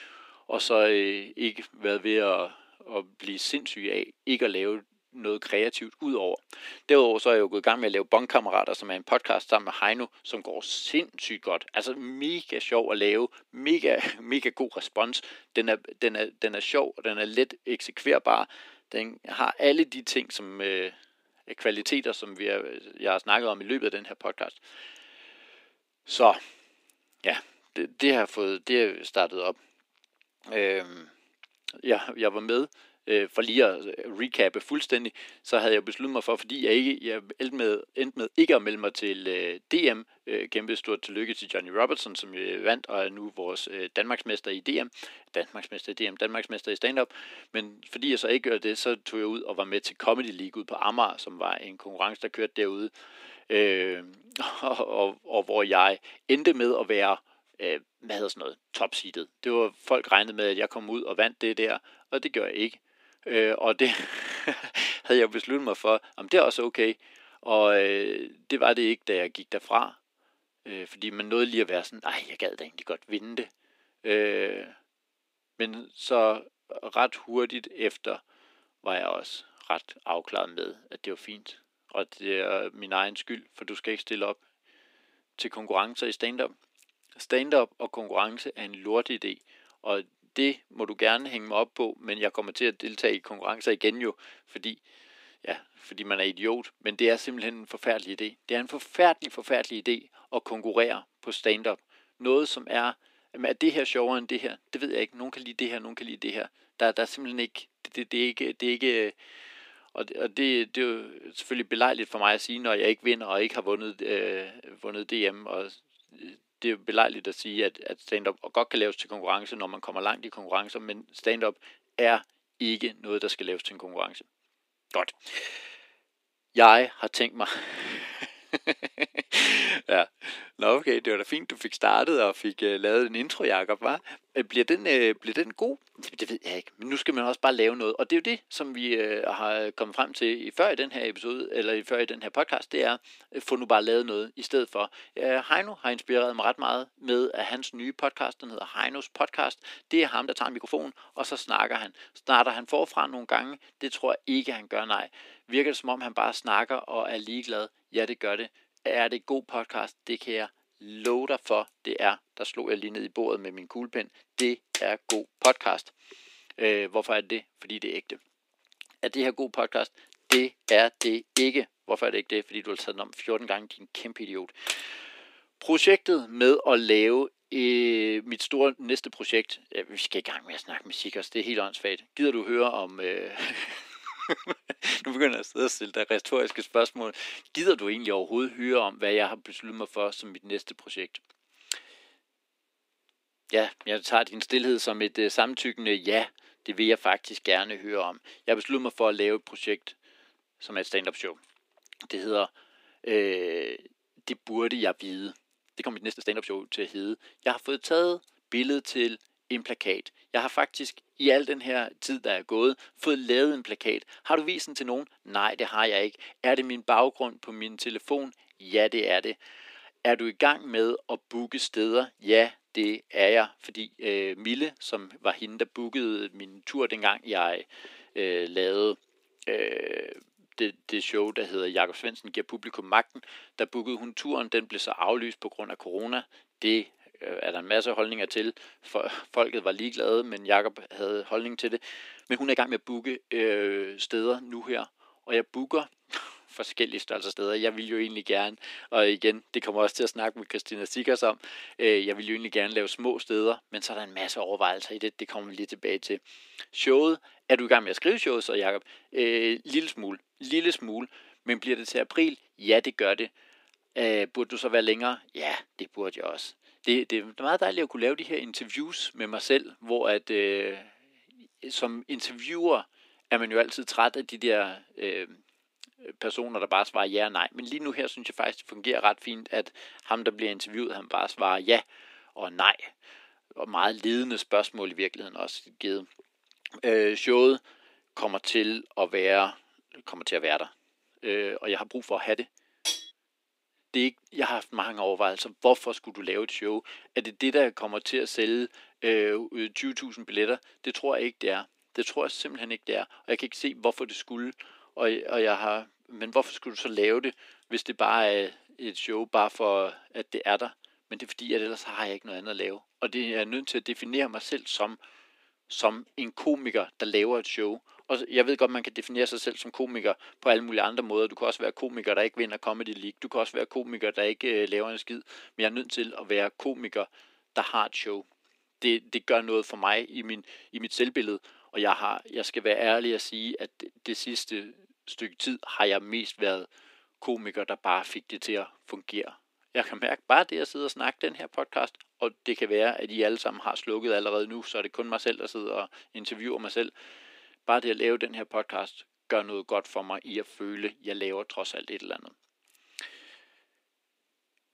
og så øh, ikke været ved at, at blive sindssyg af ikke at lave noget kreativt udover. over. Derudover så er jeg jo gået i gang med at lave Bonk Kammerater, som er en podcast sammen med Heino, som går sindssygt godt. Altså mega sjov at lave, mega, mega god respons. Den er, den, er, den er sjov, og den er let eksekverbar. Den har alle de ting, som øh, er kvaliteter, som vi har, jeg har snakket om i løbet af den her podcast. Så ja, det, det har jeg fået, det har jeg startet op. Øh, ja, jeg var med for lige at recappe fuldstændig, så havde jeg besluttet mig for, fordi jeg, ikke, jeg endte, med, endte med ikke at melde mig til DM. Kæmpe stort tillykke til Johnny Robertson, som jeg vandt og er nu vores Danmarksmester i DM. Danmarksmester i DM, Danmarksmester i stand-up. Men fordi jeg så ikke gjorde det, så tog jeg ud og var med til Comedy League ud på Amager, som var en konkurrence, der kørte derude, øh, og, og, og hvor jeg endte med at være øh, uh, hvad sådan noget, top Det var folk regnet med, at jeg kom ud og vandt det der, og det gør jeg ikke. Uh, og det havde jeg besluttet mig for, om det er også okay. Og uh, det var det ikke, da jeg gik derfra. Uh, fordi man nåede lige at være sådan, nej, jeg gad da egentlig godt vinde det. Uh, men så ret hurtigt efter, var jeg også ret afklaret med, at det var fint. Og det er min egen skyld, for du skal ikke stille op til konkurrencer i stand Stand-up og konkurrence er en lort idé, og det må du gerne hænge mig op på, men jeg kommer til at deltage i konkurrencer igen jo, fordi, ja, fordi man er idiot, men det er simpelthen en forfærdelig idé. Det er en forfærdelig forfærdelig idé at konkurrere på stand-up. Noget som er, er det her sjovere end det her? Det ved jeg ikke. Nogen kan lide det her, nogen kan lide det her. Der, der er simpelthen ikke det, det, det er ikke det er ikke og og det det er jo selvfølgelig belejligt for mig at sige, når jeg ikke vinder og ikke har vundet, øh, vundet DM og det er jo belejligt at sige, at stand-up godt kan laves til konkurrence, når man kommer langt i konkurrence. Men stand-up er ikke noget, der skal laves til en konkurrence. Godt. Jeg har tænkt mig. ja, okay, det var da fint, du fik startet og fik uh, lavet en intro, Jacob, va? Bliver, den, uh, bliver den god? Det ved jeg ikke, men nu skal man også bare lave noget. Og det er jo det, som vi uh, har kommet frem til i før i den her episode, eller i før i den her podcast, det er, at uh, få nu bare lavet noget i stedet for. Uh, Heino har inspireret mig ret meget med at hans nye podcast, den hedder Heinos Podcast. Det er ham, der tager en mikrofon, og så snakker han. Snart han forfra nogle gange, det tror jeg ikke, han gør nej. Virker det, som om han bare snakker og er ligeglad? Ja, det gør det. Er det et god podcast? Det kan jeg love dig for. Det er, der slog jeg lige ned i bordet med min kuglepind. Det er god podcast. Øh, hvorfor er det? Fordi det er ægte. Er det her god podcast? Det er det ikke. Hvorfor er det ikke det? Fordi du har taget den om 14 gange, din kæmpe idiot. Projektet med at lave øh, mit store næste projekt. Jeg, vi skal i gang med at snakke med Sikkers. Det er helt åndsfagt. Gider du høre om... Øh... nu begynder jeg at sidde og stille dig retoriske spørgsmål Gider du egentlig overhovedet høre om Hvad jeg har besluttet mig for som mit næste projekt Ja Jeg tager din stillhed som et uh, samtykkende Ja, det vil jeg faktisk gerne høre om Jeg har mig for at lave et projekt Som er et stand-up show Det hedder Det burde jeg vide Det kommer mit næste stand-up show til at hedde Jeg har fået taget billedet til En plakat jeg har faktisk i al den her tid, der er gået, fået lavet en plakat. Har du visen til nogen? Nej, det har jeg ikke. Er det min baggrund på min telefon? Ja, det er det. Er du i gang med at booke steder? Ja, det er jeg, fordi øh, Mille, som var hende, der bookede min tur dengang, jeg øh, lavede øh, det, det show, der hedder Jakob Svensen giver publikum magten, der bookede hun turen, den blev så aflyst på grund af Corona. Det er der en masse holdninger til. Folket var ligeglade, men Jakob havde holdning til det. Men hun er i gang med at bukke øh, steder nu her. Og jeg booker forskellige størrelser steder. Jeg vil jo egentlig gerne, og igen, det kommer også til at snakke med Christina Sikers om, øh, jeg vil jo egentlig gerne lave små steder, men så er der en masse overvejelser i det. Det kommer vi lige tilbage til. Showet. Er du i gang med at skrive showet så, Jakob? Øh, lille smule. Lille smule. Men bliver det til april? Ja, det gør det. Øh, burde du så være længere? Ja, det burde jeg også. Det, det er meget dejligt at kunne lave de her interviews med mig selv, hvor at øh, som interviewer er man jo altid træt af de der øh, personer, der bare svarer ja og nej. Men lige nu her synes jeg faktisk, det fungerer ret fint, at ham, der bliver interviewet, han bare svarer ja og nej. Og meget ledende spørgsmål i virkeligheden også geet. Øh, showet kommer til at være, kommer til at være der, øh, og jeg har brug for at have det. Det er ikke, jeg har haft mange overvejelser, hvorfor skulle du lave et show? Er det det der kommer til at sælge øh, 20.000 billetter? Det tror jeg ikke det er. Det tror jeg simpelthen ikke det er, og jeg kan ikke se hvorfor det skulle. Og, og jeg har, men hvorfor skulle du så lave det, hvis det bare er et show bare for at det er der? Men det er fordi at ellers har jeg ikke noget andet at lave, og det er jeg nødt til at definere mig selv som som en komiker der laver et show. Og jeg ved godt, at man kan definere sig selv som komiker på alle mulige andre måder. Du kan også være komiker, der ikke vinder Comedy League. Du kan også være komiker, der ikke laver en skid. Men jeg er nødt til at være komiker, der har et show. Det, det, gør noget for mig i, min, i mit selvbillede. Og jeg, har, jeg, skal være ærlig at sige, at det sidste stykke tid har jeg mest været komiker, der bare fik det til at fungere. Jeg kan mærke bare det, at sidde og snakke den her podcast, og det kan være, at I alle sammen har slukket allerede nu, så er det kun mig selv, der sidder og interviewer mig selv. Bare det at lave den her podcast gør noget godt for mig i at føle, at jeg laver trods alt et eller andet.